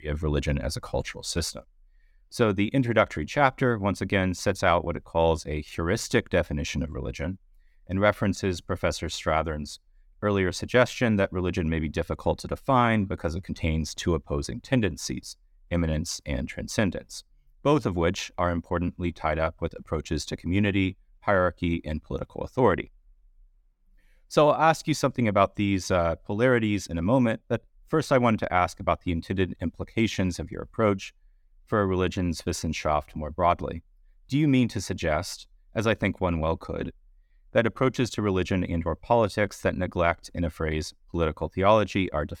of religion as a cultural system. So the introductory chapter once again sets out what it calls a heuristic definition of religion and references Professor Strathern's earlier suggestion that religion may be difficult to define because it contains two opposing tendencies, imminence and transcendence both of which are importantly tied up with approaches to community hierarchy and political authority so i'll ask you something about these uh, polarities in a moment but first i wanted to ask about the intended implications of your approach for a religions wissenschaft more broadly do you mean to suggest as i think one well could that approaches to religion and or politics that neglect in a phrase political theology are